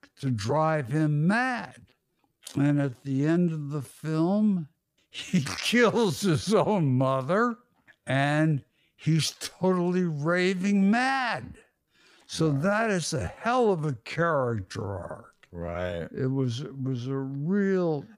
to drive him mad and at the end of the film he kills his own mother and he's totally raving mad so right. that is a hell of a character arc right it was it was a real